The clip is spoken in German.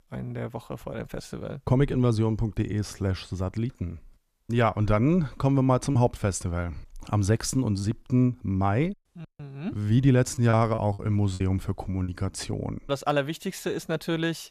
in der Woche vor dem Festival comicinvasion.de/satelliten. Ja, und dann kommen wir mal zum Hauptfestival. Am 6. und 7. Mai. Mhm. Wie die letzten Jahre auch im Museum für Kommunikation. Das Allerwichtigste ist natürlich